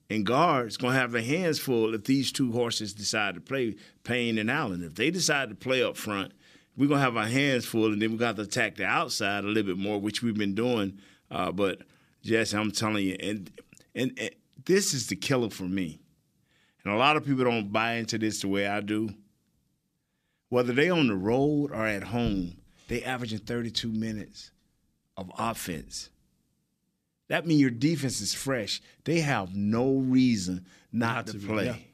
and guards gonna have their hands full if these two horses decide to play Payne and Allen if they decide to play up front we're going to have our hands full and then we've got to attack the outside a little bit more, which we've been doing. Uh, but, jesse, i'm telling you, and, and, and this is the killer for me. and a lot of people don't buy into this the way i do. whether they on the road or at home, they average in 32 minutes of offense. that means your defense is fresh. they have no reason not, not to be. play. Yeah.